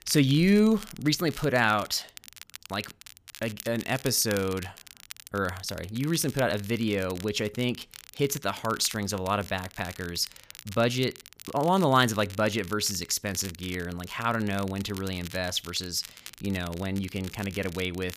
So you recently put out like a, an episode. Or sorry, you recently put out a video which I think hits at the heartstrings of a lot of backpackers. Budget along the lines of like budget versus expensive gear, and like how to know when to really invest versus you know when you can kind of get away